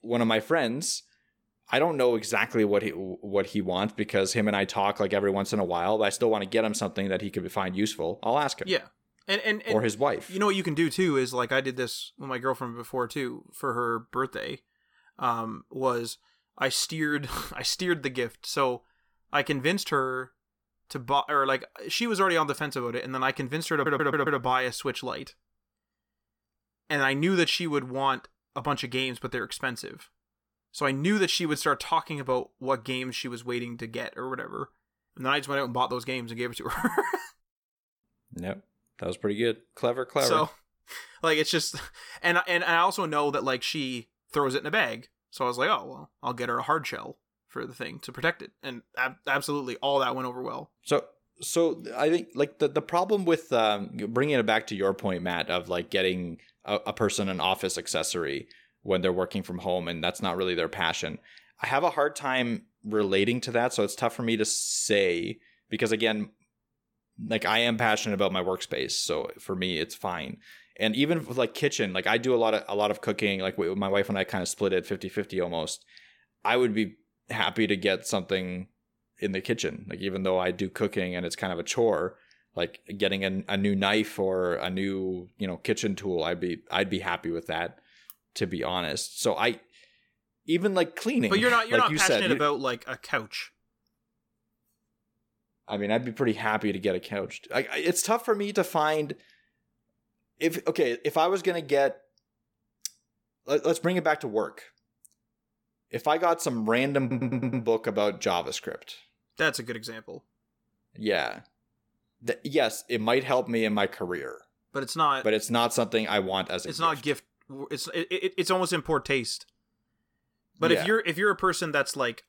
one of my friends, I don't know exactly what he what he wants because him and I talk like every once in a while, but I still want to get him something that he could find useful. I'll ask him. Yeah, and, and and or his wife. You know what you can do too is like I did this with my girlfriend before too for her birthday. Um, was I steered I steered the gift so I convinced her to buy or like she was already on defense about it, and then I convinced her to buy a switch light. And I knew that she would want a bunch of games, but they're expensive. So I knew that she would start talking about what games she was waiting to get or whatever, and then I just went out and bought those games and gave it to her. yep, that was pretty good, clever, clever. So, like, it's just, and and I also know that like she throws it in a bag, so I was like, oh well, I'll get her a hard shell for the thing to protect it, and ab- absolutely all that went over well. So, so I think like the the problem with um, bringing it back to your point, Matt, of like getting a, a person an office accessory. When they're working from home and that's not really their passion. I have a hard time relating to that. So it's tough for me to say, because again, like I am passionate about my workspace. So for me, it's fine. And even with like kitchen, like I do a lot of, a lot of cooking, like my wife and I kind of split it 50, 50, almost, I would be happy to get something in the kitchen. Like, even though I do cooking and it's kind of a chore, like getting a, a new knife or a new, you know, kitchen tool, I'd be, I'd be happy with that. To be honest, so I, even like cleaning. But you're not you're like not you passionate said, you're, about like a couch. I mean, I'd be pretty happy to get a couch. I, it's tough for me to find. If okay, if I was gonna get, let, let's bring it back to work. If I got some random book about JavaScript, that's a good example. Yeah, th- yes, it might help me in my career. But it's not. But it's not something I want as It's a not a gift. gift it's it, it's almost in poor taste but yeah. if you're if you're a person that's like